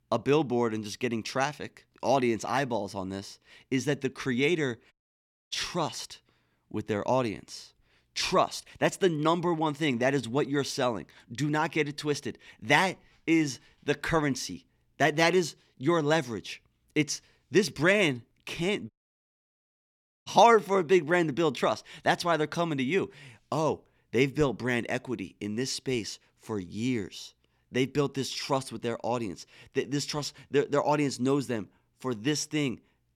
a billboard and just getting traffic, audience eyeballs on this, is that the creator trust with their audience trust that's the number one thing that is what you're selling do not get it twisted that is the currency that that is your leverage it's this brand can't hard for a big brand to build trust that's why they're coming to you oh they've built brand equity in this space for years they've built this trust with their audience this trust their, their audience knows them for this thing